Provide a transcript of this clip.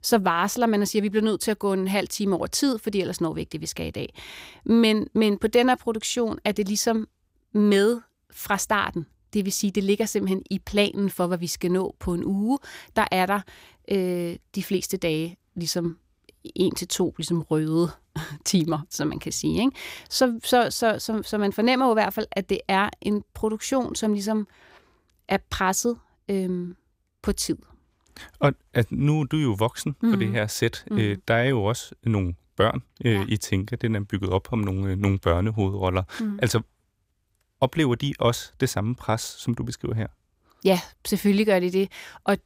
så varsler man og siger, at vi bliver nødt til at gå en halv time over tid, fordi ellers når vi ikke det, vi skal i dag. Men, men på den her produktion er det ligesom med fra starten, det vil sige, det ligger simpelthen i planen for, hvad vi skal nå på en uge, der er der øh, de fleste dage, ligesom en til to ligesom, røde timer, som man kan sige. Ikke? Så, så, så, så, så man fornemmer jo i hvert fald, at det er en produktion, som ligesom er presset øh, på tid. Og at nu er du jo voksen på mm. det her sæt. Mm. Der er jo også nogle børn, ja. I tænker, den er bygget op om nogle, nogle børnehovedroller. Mm. Altså, Oplever de også det samme pres, som du beskriver her? Ja, selvfølgelig gør de det. Og